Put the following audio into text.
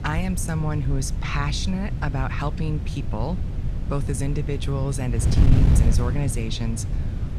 I am someone who is passionate about helping people, both as individuals and as teams and as organizations,